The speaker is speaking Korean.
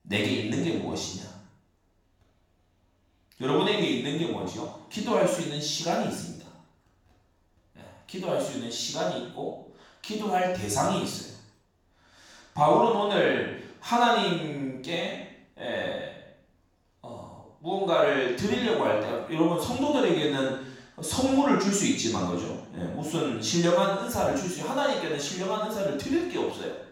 내게 있는 게 무엇이냐? 여러분에게 있는 게 뭐지요? 기도할 수 있는 시간이 있습니다. 기도할 수 있는 시간이 있고 기도할 대상이 있어요. 바울은 오늘 하나님께 무언가를 드리려고 할 때, 여러분, 성도들에게는 선물을 줄수 있지만, 거죠 그렇죠? 무슨 신령한 은사를 줄수 있어요. 하나님께는 신령한 은사를 드릴 게 없어요.